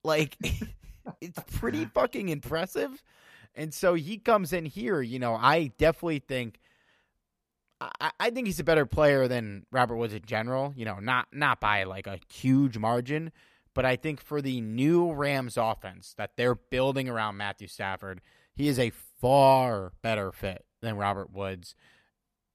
Like, it's pretty fucking impressive, and so he comes in here. You know, I definitely think. I think he's a better player than Robert Woods in general. You know, not not by like a huge margin, but I think for the new Rams offense that they're building around Matthew Stafford, he is a far better fit than Robert Woods.